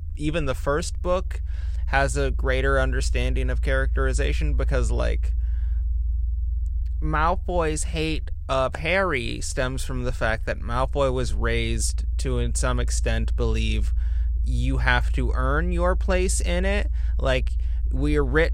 even the first book has a greater understanding of characterization because like Malfoy's hate of Harry stems from the fact that Malfoy was raised to, in some extent, believe you have to earn your place in it. Like, we are